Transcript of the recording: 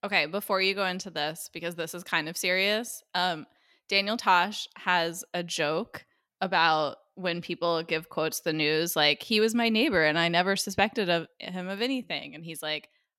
Okay, before you go into this, because this is kind of serious, um, Daniel Tosh has a joke about when people give quotes the news. Like, he was my neighbor, and I never suspected of him of anything. And he's like,